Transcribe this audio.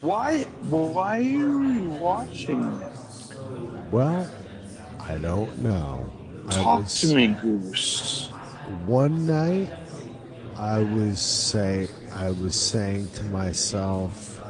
Why why are you rewatching it? Well, I don't know. Talk I was, to me, Goose. One night I was say I was saying to myself,